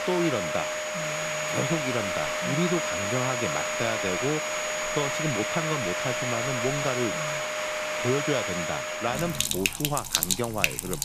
이런다. 음. 계속 이런다. 음. 우리도 강경하게 맞서야 되고, 또 지금 못한 건 못하지만은 뭔가를 음. 보여 줘야 된다라는 보수화 강경화의 흐름.